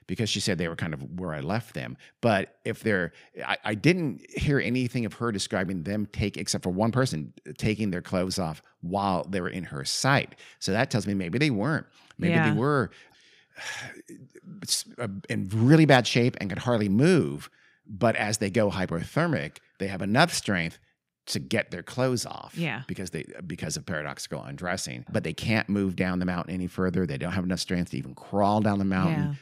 because she said they were kind of where i left them but if they're i, I didn't hear anything of her describing them take except for one person taking their clothes off while they were in her sight so that tells me maybe they weren't maybe yeah. they were in really bad shape and could hardly move. But as they go hypothermic, they have enough strength to get their clothes off. Yeah. Because they because of paradoxical undressing. But they can't move down the mountain any further. They don't have enough strength to even crawl down the mountain. Yeah.